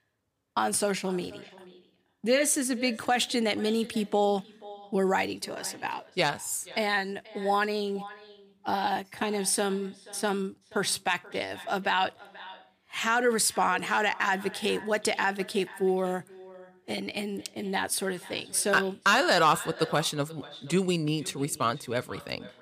on social media? This is a big question that many people were writing to us about. Yes, and wanting uh, kind of some some perspective about. How to respond, how to advocate, what to advocate for, and and, and that sort of thing. So I, I let off with the question of do we need to respond to everything?